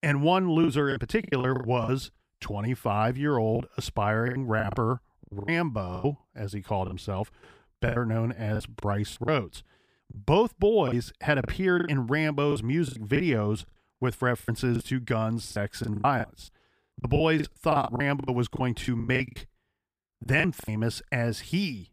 And one loser in particular was 25 year old aspiring rapper. Rambo, as he called himself, better known as Bryce Rhodes. Both boys had appeared in Rambo's music videos with references to guns, sex and violence. The boys thought Rambo was going to make them famous as he